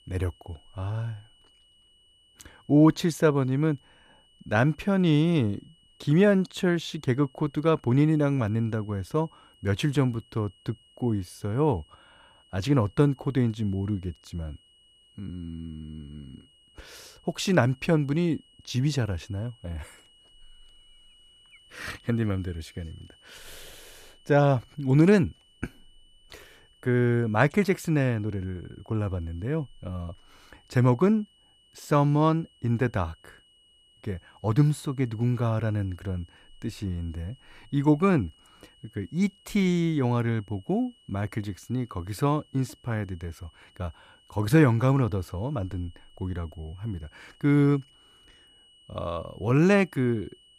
내렸고. 아 574번님은 남편이 김현철 씨 개그 코드가 본인이랑 맞는다고 해서 며칠 전부터 듣고 있어요. 아직은 어떤 코드인지 모르겠지만, 음, 혹시 남편분이 집이 잘하시나요 예. 핸디맘대로 시간입니다. 자, 오늘은 그 마이클 잭슨의 노래를 골라봤는데요. 어, 제목은 Someone in the Dark. 어둠 속에 누군가라는 그런 뜻인데 이 곡은 그 E.T. 영화를 보고 마이클 잭슨이 거기서 인스파이드돼서 그러니까 거기서 영감을 얻어서 만든 곡이라고 합니다. 그 어, 원래 그